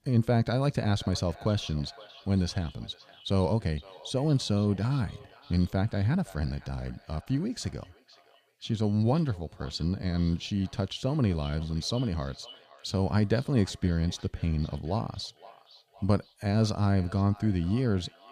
In fact, I like to ask myself questions when this happens. So, okay, so and so died. In fact, I had a friend that died a few weeks ago. She's a wonderful person and she touched so many lives and so many hearts. So I definitely experienced the pain of loss. But as I've gone through the years